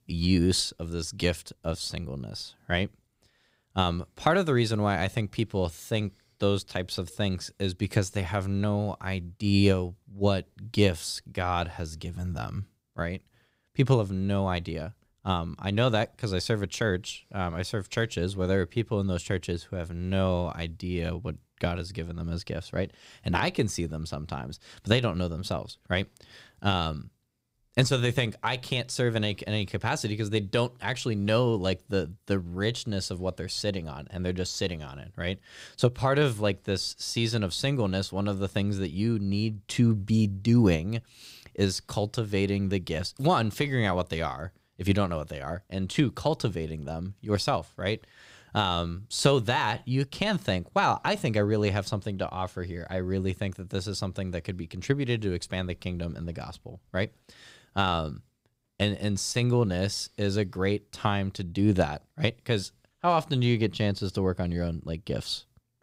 use of this gift of singleness, right? Um, part of the reason why I think people think those types of things is because they have no idea what gifts God has given them, right? People have no idea. Um, I know that because I serve a church. Um, I serve churches where there are people in those churches who have no idea what. God has given them as gifts, right? And I can see them sometimes, but they don't know themselves, right? Um and so they think I can't serve in any, in any capacity because they don't actually know like the the richness of what they're sitting on and they're just sitting on it, right? So part of like this season of singleness, one of the things that you need to be doing is cultivating the gifts. One, figuring out what they are, if you don't know what they are, and two, cultivating them yourself, right? um so that you can think wow i think i really have something to offer here i really think that this is something that could be contributed to expand the kingdom and the gospel right um and and singleness is a great time to do that right cuz how often do you get chances to work on your own like gifts